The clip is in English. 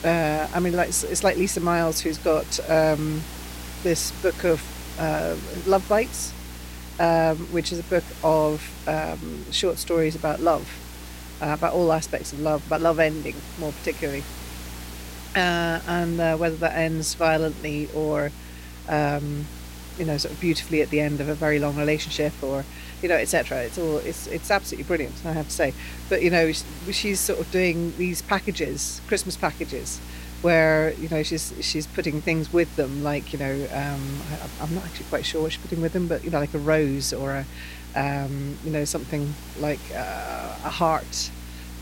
I mean, like it's, it's like Lisa Miles, who's got um, this book of uh, love bites, um, which is a book of um, short stories about love, uh, about all aspects of love, about love ending more particularly, uh, and uh, whether that ends violently or. Um, you know, sort of beautifully at the end of a very long relationship, or you know, etc. It's all it's it's absolutely brilliant, I have to say. But you know, she's sort of doing these packages, Christmas packages, where you know she's she's putting things with them, like you know, um I, I'm not actually quite sure what she's putting with them, but you know, like a rose or a um you know something like a heart